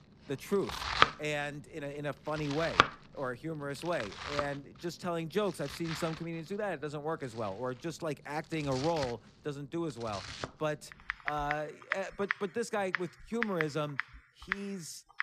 the truth and in a, in a funny way or a humorous way and just telling jokes i've seen some comedians do that it doesn't work as well or just like acting a role doesn't do as well but uh but but this guy with humorism, he's